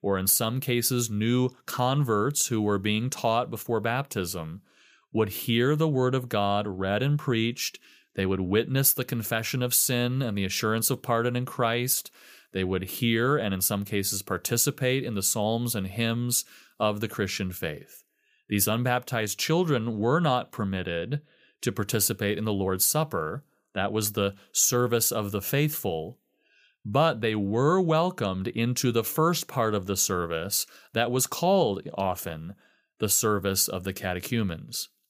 or in some cases, new converts who were being taught before baptism, would hear the Word of God read and preached. They would witness the confession of sin and the assurance of pardon in Christ. They would hear and, in some cases, participate in the psalms and hymns of the Christian faith. These unbaptized children were not permitted to participate in the Lord's Supper. That was the service of the faithful. But they were welcomed into the first part of the service that was called often the service of the catechumens.